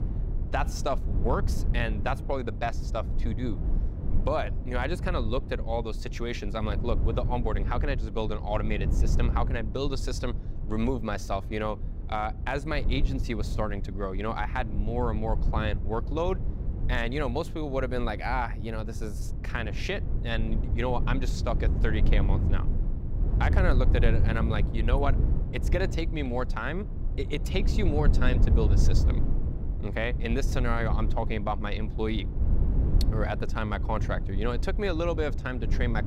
that stuff works, and that's probably the best stuff to do. But you know, I just kind of looked at all those situations. I'm like, look, with the onboarding, how can I just build an automated system? How can I build a system, remove myself? You know, uh, as my agency was starting to grow, you know, I had more and more client workload, and you know, most people would have been like, ah, you know, this is kind of shit, and you know, what? I'm just stuck at 30k a month now. I kind of looked at it, and I'm like, you know what? It's gonna take me more time. It-, it takes you more time to build a system. Okay, in this scenario, I'm talking about my employee. Or At the time, my contractor, you know, it took me a little bit of time to train my